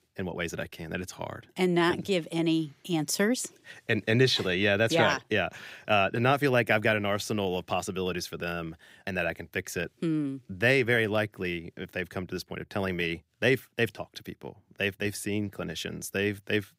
in what ways that I can? That it's hard, and not and, give any answers. And initially, yeah, that's yeah. right. Yeah, and uh, not feel like I've got an arsenal of possibilities for them, and that I can fix it. Mm. They very likely, if they've come to this point of telling me, they've they've talked to people, they've they've seen clinicians, they've they've